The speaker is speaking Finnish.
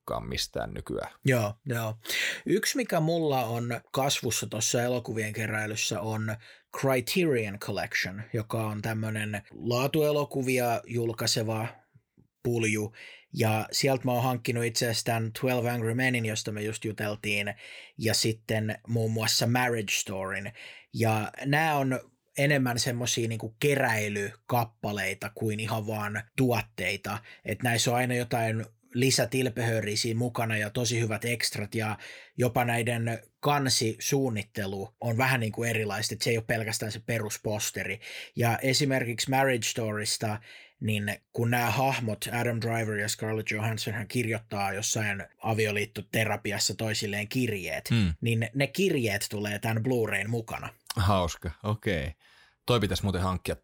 mistään nykyään. Joo, joo. Yksi, mikä mulla on kasvussa tuossa elokuvien keräilyssä on Criterion Collection, joka on tämmöinen laatuelokuvia julkaiseva pulju. Ja sieltä mä oon hankkinut itse asiassa tämän 12 Angry Menin, josta me just juteltiin, ja sitten muun muassa Marriage Storyn. Ja nämä on enemmän semmosia niinku keräilykappaleita kuin ihan vaan tuotteita. et näissä on aina jotain lisätilpehöriisiä mukana ja tosi hyvät ekstrat ja jopa näiden kansisuunnittelu on vähän niinku erilaista, että se ei ole pelkästään se perusposteri. Ja esimerkiksi Marriage Storysta, niin kun nämä hahmot Adam Driver ja Scarlett Johansson hän kirjoittaa jossain terapiassa toisilleen kirjeet, hmm. niin ne kirjeet tulee tämän blu rayn mukana. Hauska, okei. Toi pitäisi muuten hankkia